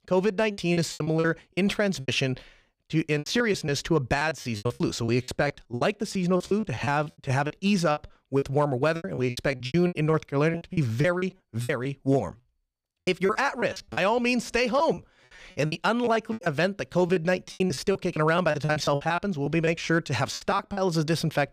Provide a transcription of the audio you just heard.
COVID-19 is similar in transmission to in seriousness to a bad seasonal flu. So we expect like the seasonal flu to have to have it ease up with warmer weather and we expect June in North Carolina to be very very warm. If you're at risk, by all means, stay home. In the unlikely event that COVID-19 is still kicking around by the time self happens, we'll be make sure to have stockpiles of